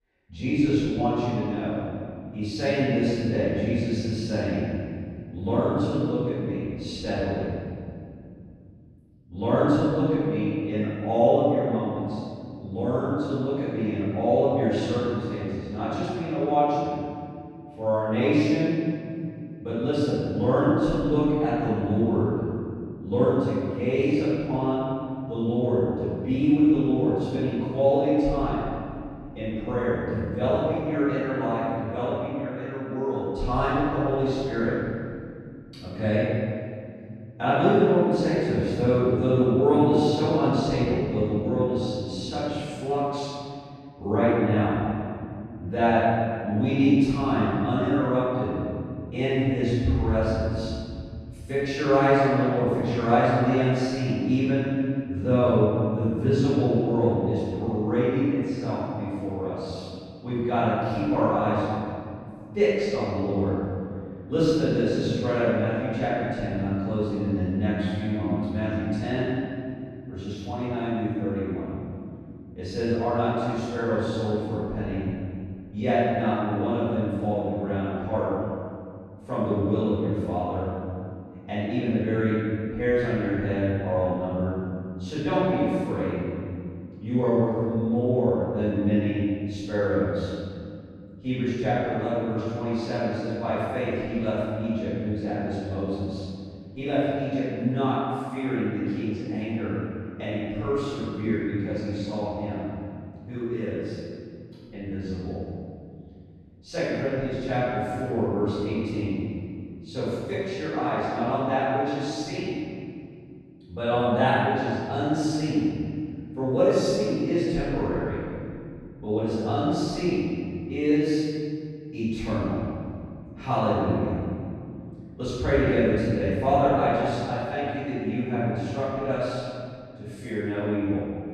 Jesus wants you to know. He's saying this today. Jesus is saying, "Learn to look at me steadily. Learn to look at me in all of your moments. Learn to look at me in all of your circumstances, not just being a watchman for our nation, but listen, learn to look at the Lord. Learn to gaze upon the lord to be with the lord spending quality time in prayer developing your inner life developing your inner world time with the holy spirit okay and i believe the lord would say to us though though the world is so unstable though the world is in such flux right now that we need time uninterrupted in his presence fix your eyes on the lord fix your eyes on the unseen even Though the visible world is parading itself before us, we've got to keep our eyes fixed on the Lord. Listen to this. This is right out of Matthew chapter 10, and I'm closing in the next few moments. Matthew 10, verses 29 through 31. It says, Are not two sparrows sold for a penny, yet not one of them fall to the ground apart from the will of your Father, and even the very hairs on your head are all numbered. So don't be afraid. You are worth more than many sparrows. Hebrews chapter eleven, verse twenty-seven. It says, "By faith he left Egypt." Who is that? This is Moses. He left Egypt not fearing the king's anger, and he persevered because he saw him who is invisible. 2 Corinthians chapter four, verse eighteen. So fix your eyes not on that which is seen. But on that which is unseen. For what is seen is temporary, but what is unseen is eternal. Hallelujah. Let's pray together today. Father, I just, I thank you that you have instructed us to fear no evil.